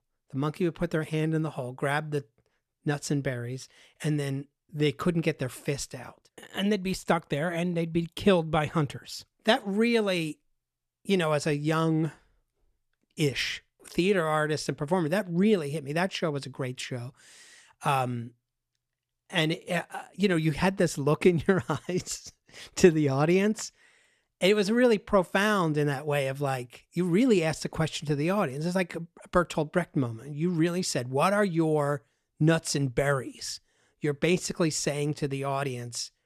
the monkey would put their hand in the hole grab the nuts and berries and then they couldn't get their fist out and they'd be stuck there and they'd be killed by hunters that really, you know, as a young-ish theater artist and performer, that really hit me. That show was a great show, um, and it, uh, you know, you had this look in your eyes to the audience. It was really profound in that way of like you really asked a question to the audience. It's like a Bertolt Brecht moment. You really said, "What are your nuts and berries?" You're basically saying to the audience.